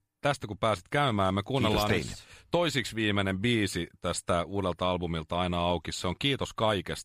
tästä, kun pääsit käymään. Me kuunnellaan toisiksi viimeinen biisi tästä uudelta albumilta Aina auki. Se on Kiitos